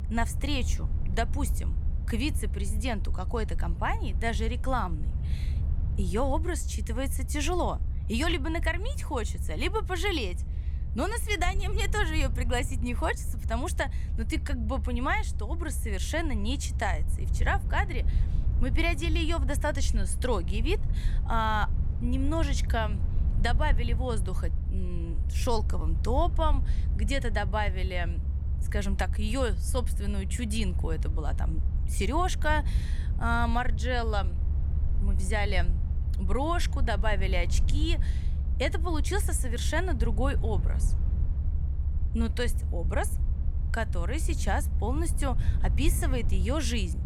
навстречу, допустим, к вице-президенту какой-то компании, даже рекламной, ее образ считывается тяжело. Ее либо накормить хочется, либо пожалеть. Но на свидание мне тоже ее пригласить не хочется, потому что, ну, ты, как бы понимаешь, что образ совершенно не читается. И вчера в кадре мы переодели ее в достаточно строгий вид. Немножечко добавили воздуха шелковым топом, где-то добавили, скажем так, ее собственную чудинку это была там Сережка Марджелла. Мы взяли брошку, добавили очки. Это получился совершенно другой образ. Ну, то есть образ, который сейчас полностью описывает ее